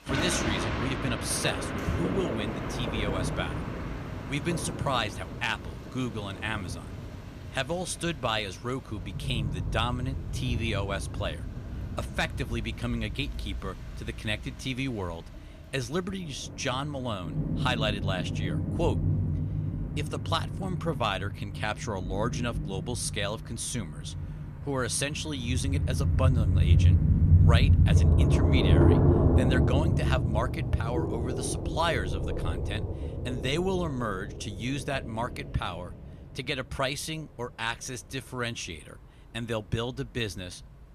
for this reason we've been obsessed with who will win the tvos battle we've been surprised how apple google and amazon have all stood by as roku became the dominant tvos player effectively becoming a gatekeeper to the connected TV world as Liberty's John Malone highlighted last year quote if the platform provider can capture a large enough global scale of consumers who are essentially using it as a bundling agent right as an intermediary then they're going to have market power over the suppliers of the content and they will emerge to use that market power to get a pricing or access differentiator and they'll build a business